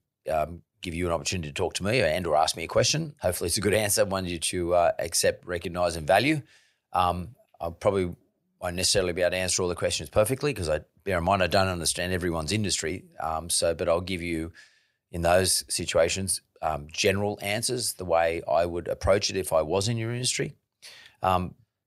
um, give you an opportunity to talk to me and or ask me a question. Hopefully it's a good answer. I wanted you to uh, accept, recognize, and value. I um, will probably won't necessarily be able to answer all the questions perfectly because I bear in mind I don't understand everyone's industry. Um, so, But I'll give you, in those situations, um, general answers, the way I would approach it if I was in your industry. Um,